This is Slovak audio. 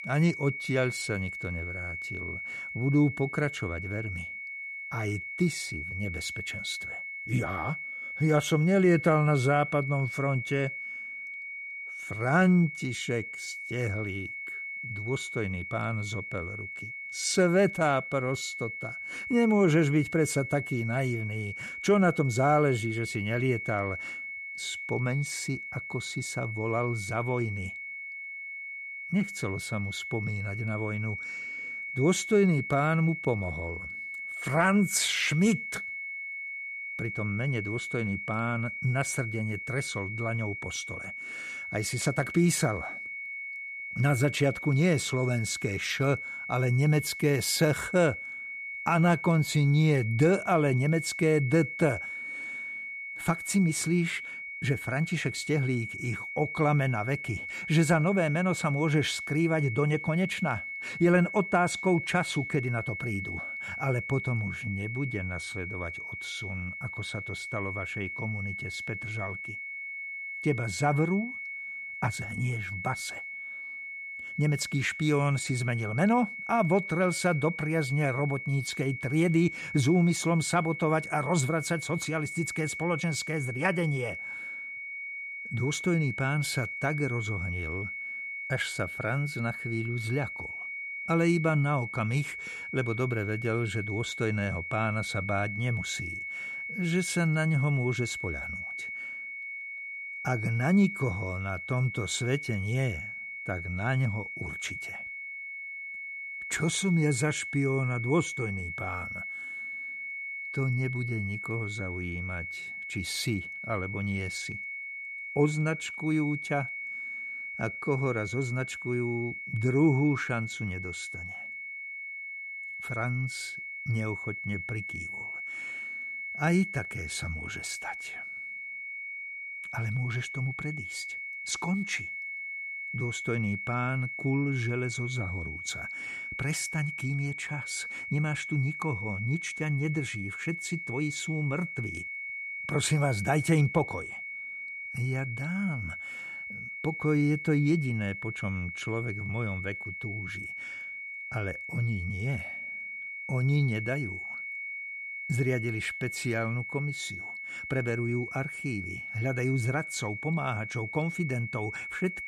Ani odtiaľ sa nikto nevrátil. Budú pokračovať vermi. Aj ty si v nebezpečenstve. Ja? Ja som nelietal na západnom fronte. František, stehlík, dôstojný pán zopel ruky. Svetá prostota, nemôžeš byť predsa taký naivný. Čo na tom záleží, že si nelietal? Spomeň si, ako si sa volal za vojny. Nechcelo sa mu spomínať na vojnu. Dôstojný pán mu pomohol. Franz Schmidt. Pritom mene dôstojný pán nasrdenie tresol dlaňou po stole. Aj si sa tak písal. Na začiatku nie je slovenské š, ale nemecké sch. A na konci nie je d, ale nemecké dt. Fakt si myslíš, že František Stehlík ich oklame na veky, že za nové meno sa môžeš skrývať do nekonečna. Je len otázkou času, kedy na to prídu. Ale potom už nebude nasledovať odsun, ako sa to stalo vašej komunite z Petržalky. Teba zavrú a zhnieš v base. Nemecký špión si zmenil meno a votrel sa do priazne robotníckej triedy s úmyslom sabotovať a rozvracať socialistické spoločenské zriadenie. Dôstojný pán sa tak rozohnil, až sa Franz na chvíľu zľakol. Ale iba na okamih, lebo dobre vedel, že dôstojného pána sa báť nemusí, že sa na ňoho môže spoľahnúť. Ak na nikoho na tomto svete nie, tak na neho určite. Čo som ja za špiona, dôstojný pán? To nebude nikoho zaujímať, či si alebo nie si, označkujú ťa a koho raz označkujú, druhú šancu nedostane. Franz neochotne prikývol. Aj také sa môže stať. Ale môžeš tomu predísť. Skonči. Dôstojný pán kul železo zahorúca. Prestaň, kým je čas. Nemáš tu nikoho, nič ťa nedrží. Všetci tvoji sú mŕtvi. Prosím vás, dajte im pokoj. Ja dám. Pokoj je to jediné, po čom človek v mojom veku túži. Ale oni nie, oni nedajú. Zriadili špeciálnu komisiu, preberujú archívy, hľadajú zradcov, pomáhačov, konfidentov,